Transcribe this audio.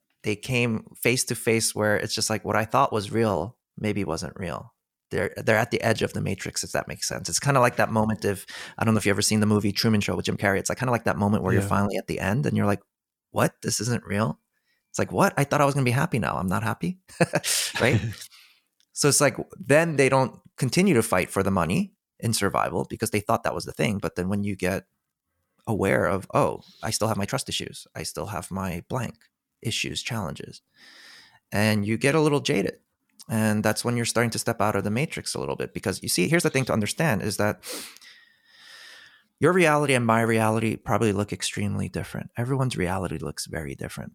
They came face to face where it's just like what I thought was real maybe wasn't real. They're, they're at the edge of the matrix if that makes sense it's kind of like that moment of i don't know if you've ever seen the movie truman show with jim carrey it's like kind of like that moment where yeah. you're finally at the end and you're like what this isn't real it's like what i thought i was going to be happy now i'm not happy right so it's like then they don't continue to fight for the money in survival because they thought that was the thing but then when you get aware of oh i still have my trust issues i still have my blank issues challenges and you get a little jaded and that's when you're starting to step out of the matrix a little bit because you see, here's the thing to understand is that your reality and my reality probably look extremely different. Everyone's reality looks very different.